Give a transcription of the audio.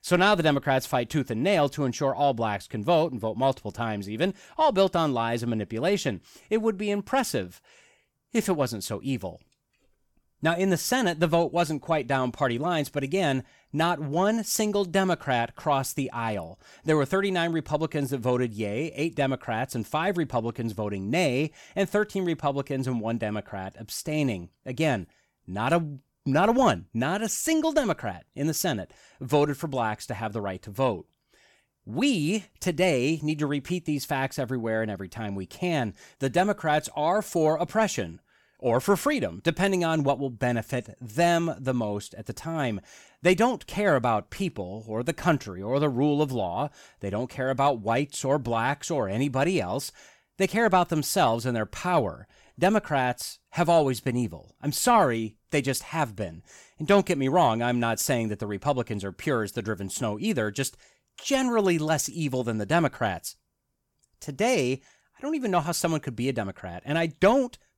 So now the Democrats fight tooth and nail to ensure all blacks can vote and vote multiple times, even all built on lies and manipulation. It would be impressive. If it wasn't so evil. Now in the Senate, the vote wasn't quite down party lines, but again, not one single Democrat crossed the aisle. There were 39 Republicans that voted yay, eight Democrats and five Republicans voting nay, and 13 Republicans and one Democrat abstaining. Again, not a not a one, not a single Democrat in the Senate voted for blacks to have the right to vote. We today need to repeat these facts everywhere and every time we can. The Democrats are for oppression. Or for freedom, depending on what will benefit them the most at the time. They don't care about people or the country or the rule of law. They don't care about whites or blacks or anybody else. They care about themselves and their power. Democrats have always been evil. I'm sorry, they just have been. And don't get me wrong, I'm not saying that the Republicans are pure as the driven snow either, just generally less evil than the Democrats. Today, I don't even know how someone could be a Democrat, and I don't